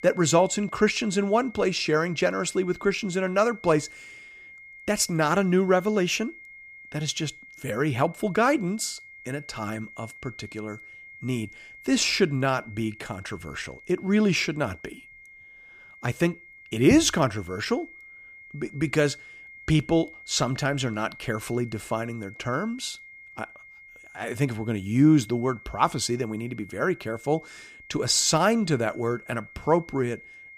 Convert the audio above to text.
that results in Christians in one place sharing generously with Christians in another place. That's not a new revelation. That is just. Very helpful guidance in a time of particular need. This should not be controversial. It really should not be. I think it is controversial because people sometimes are not carefully defining their terms. I, I think if we're going to use the word prophecy, then we need to be very careful to assign to that word an appropriate.